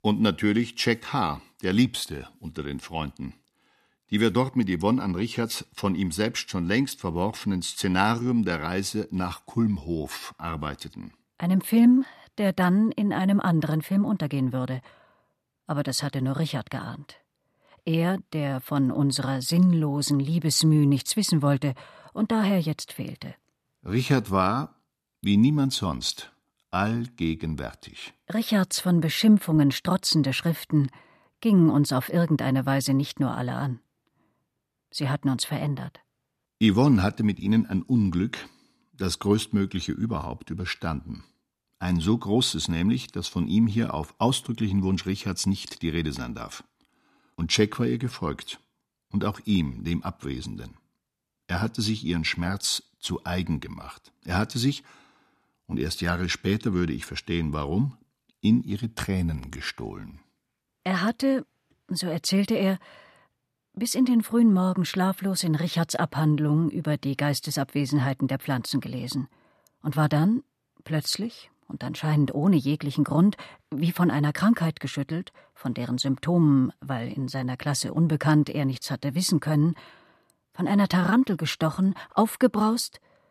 Und natürlich Jack H., der Liebste unter den Freunden, die wir dort mit Yvonne an Richards von ihm selbst schon längst verworfenen Szenarium der Reise nach Kulmhof arbeiteten. Einem Film, der dann in einem anderen Film untergehen würde. Aber das hatte nur Richard geahnt. Er, der von unserer sinnlosen Liebesmüh nichts wissen wollte und daher jetzt fehlte. Richard war wie niemand sonst. Allgegenwärtig. Richards von Beschimpfungen strotzende Schriften gingen uns auf irgendeine Weise nicht nur alle an. Sie hatten uns verändert. Yvonne hatte mit ihnen ein Unglück, das größtmögliche überhaupt, überstanden. Ein so großes, nämlich, dass von ihm hier auf ausdrücklichen Wunsch Richards nicht die Rede sein darf. Und Jack war ihr gefolgt, und auch ihm, dem Abwesenden. Er hatte sich ihren Schmerz zu eigen gemacht. Er hatte sich und erst Jahre später würde ich verstehen, warum in ihre Tränen gestohlen. Er hatte, so erzählte er, bis in den frühen Morgen schlaflos in Richards Abhandlungen über die Geistesabwesenheiten der Pflanzen gelesen, und war dann, plötzlich und anscheinend ohne jeglichen Grund, wie von einer Krankheit geschüttelt, von deren Symptomen, weil in seiner Klasse unbekannt er nichts hatte wissen können, von einer Tarantel gestochen, aufgebraust,